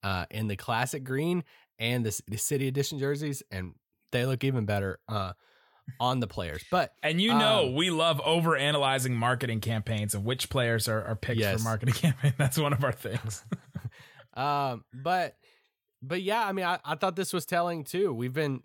in the classic green and the, the City Edition jerseys, and they look even better uh, on the players. But and you um, know we love overanalyzing marketing campaigns and which players are, are picked yes. for marketing campaign. That's one of our things. um, but. But yeah, I mean I, I thought this was telling too. We've been